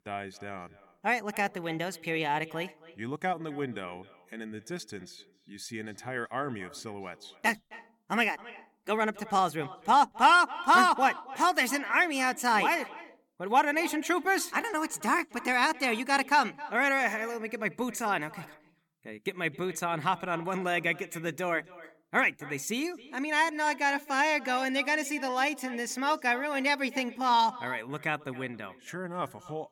dies down. Alright, look out the windows periodically. You look out in the window, and in the distance, you see an entire army of silhouettes. Oh my god! Go run up to Paul's room. Paul, Paul, Paul! Uh, what? Paul, there's an army outside. What? What water nation troopers? I don't know, it's dark, but they're out there. You gotta come. All right, all right, hello, let me get my boots on. Okay, come on. Okay, get my boots on, hop it on one leg, I get to the door. Alright, did they see you? I mean I hadn't know I got a fire going. They're gonna see the lights and the smoke. I ruined everything, Paul. Alright, look out the window. Sure enough, a whole